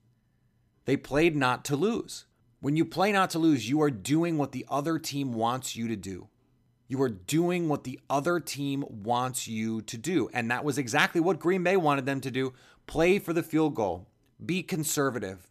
They played not to lose. When you play not to lose, you are doing what the other team wants you to do. You are doing what the other team wants you to do. And that was exactly what Green Bay wanted them to do play for the field goal, be conservative,